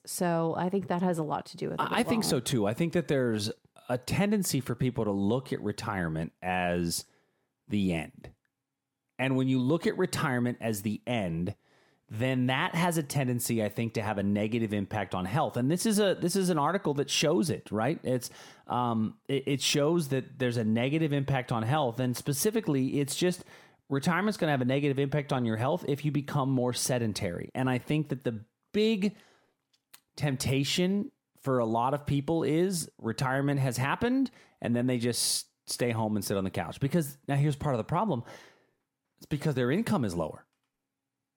so i think that has a lot to do with it I, as well. I think so too i think that there's a tendency for people to look at retirement as the end and when you look at retirement as the end then that has a tendency i think to have a negative impact on health and this is, a, this is an article that shows it right it's, um, it, it shows that there's a negative impact on health and specifically it's just retirement's going to have a negative impact on your health if you become more sedentary and i think that the big temptation for a lot of people is retirement has happened and then they just stay home and sit on the couch because now here's part of the problem it's because their income is lower